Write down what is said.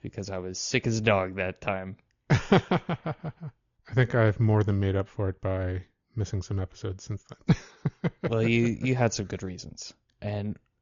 because I was sick as a dog that time. I think I've more than made up for it by missing some episodes since then. well, you you had some good reasons. And